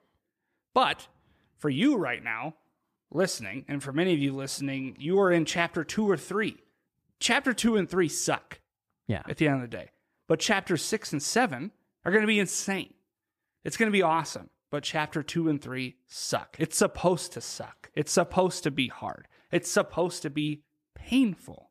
but for you right now. Listening, and for many of you listening, you are in chapter two or three. Chapter two and three suck. Yeah. At the end of the day. But chapter six and seven are gonna be insane. It's gonna be awesome, but chapter two and three suck. It's supposed to suck. It's supposed to be hard. It's supposed to be painful